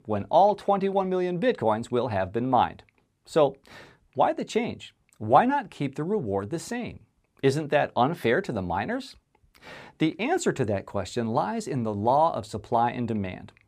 when all 21 million bitcoins will have been mined. So, why the change? Why not keep the reward the same? Isn't that unfair to the miners? The answer to that question lies in the law of supply and demand.